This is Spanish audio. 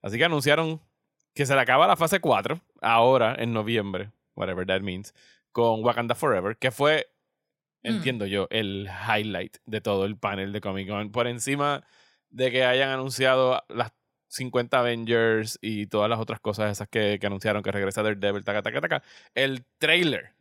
Así que anunciaron que se le acaba la fase 4 ahora en noviembre, whatever that means, con wow. Wakanda Forever, que fue, mm. entiendo yo, el highlight de todo el panel de Comic Con. Por encima de que hayan anunciado las 50 Avengers y todas las otras cosas esas que, que anunciaron que regresa ta taca, ta taca, taca. El trailer